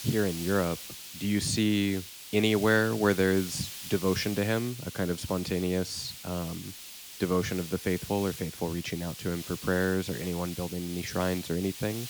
here in europe, do you see anywhere where there's devotion to him, a kind of spontaneous um, devotion of the faithful or faithful reaching out to him for prayers or anyone building any shrines or anything?